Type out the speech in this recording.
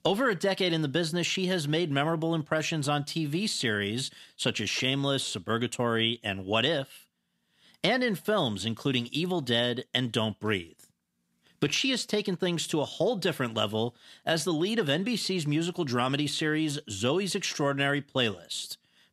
Over a decade in the business, she has made memorable impressions on TV series such as Shameless, Suburgatory, and What If, and in films including Evil Dead and Don't Breathe. But she has taken things to a whole different level as the lead of NBC's musical dramedy series Zoe's Extraordinary Playlist,